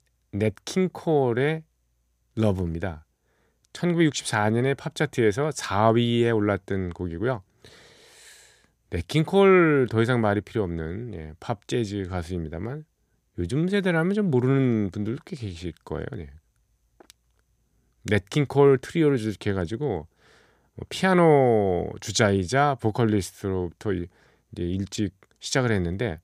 넷킹콜의 러브입니다. 1964년에 팝차트에서 4위에 올랐던 곡이고요. 넷킹콜 더 이상 말이 필요 없는 예, 팝재즈 가수입니다만 요즘 세대라면 좀 모르는 분들도 계실 거예요. 예. 네킹콜 트리오를 조직해 가지고 피아노 주자이자 보컬리스트로 부터 일찍 시작을 했는데